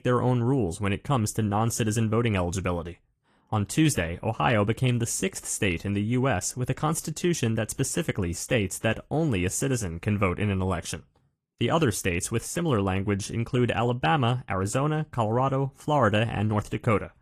their own rules when it comes to non citizen voting eligibility. On Tuesday, Ohio became the sixth state in the U.S. with a constitution that specifically states that only a citizen can vote in an election. The other states with similar language include Alabama, Arizona, Colorado, Florida, and North Dakota.